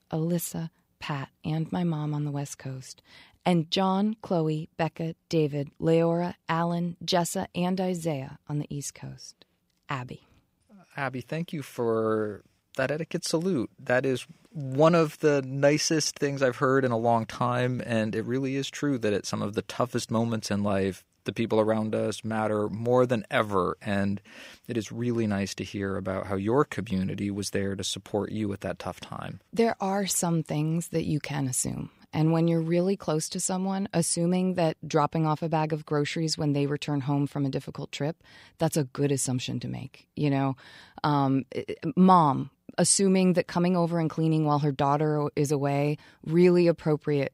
Alyssa, Pat, and my mom on the West Coast, and John, Chloe, Becca, David, Leora, Alan, Jessa, and Isaiah on the East Coast. Abby. Abby, thank you for that etiquette salute. That is one of the nicest things I've heard in a long time. And it really is true that at some of the toughest moments in life, the people around us matter more than ever, and it is really nice to hear about how your community was there to support you at that tough time. There are some things that you can assume, and when you're really close to someone, assuming that dropping off a bag of groceries when they return home from a difficult trip that's a good assumption to make, you know um, it, mom. Assuming that coming over and cleaning while her daughter is away, really